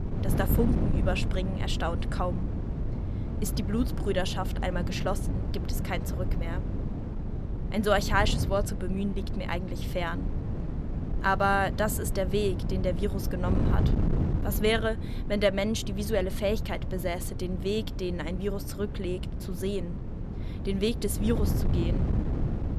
dass da Funken überspringen, erstaunt kaum. Ist die Blutsbrüderschaft einmal geschlossen, gibt es kein Zurück mehr. Ein so archaisches Wort zu bemühen liegt mir eigentlich fern. Aber das ist der Weg, den der Virus genommen hat. Was wäre, wenn der Mensch die visuelle Fähigkeit besäße, den Weg, den ein Virus zurücklegt, zu sehen, den Weg des Virus zu gehen,